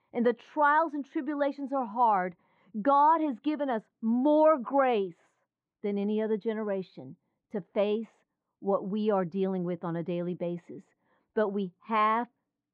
and the trials and tribulations are hard, God has given us more grace than any other generation to face what we are dealing with on a daily basis. But we have